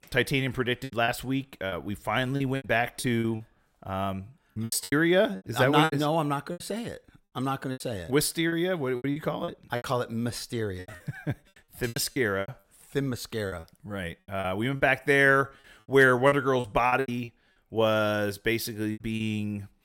Titanium predicted last week, uh, we finally went back to um, Mysteria. Is that I'm what? Not, it is? No, I'm not going to say it. I'm not going to say it. Wisteria. What, what do you call it? I call it mysteria. Thin mascara. Right. Uh, we went back there where Wonder Girl's body was basically being